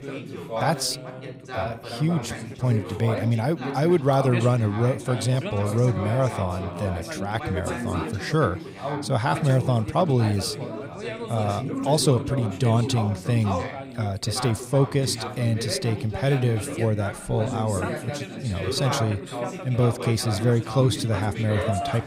that's a huge Point of debate. I mean, I I would rather run a road, for example, a road marathon than a track marathon for sure. So, a half marathon probably is uh, also a pretty daunting thing uh, to stay focused and to stay competitive for that full hour, which, you know, essentially in both cases, very close to the half marathon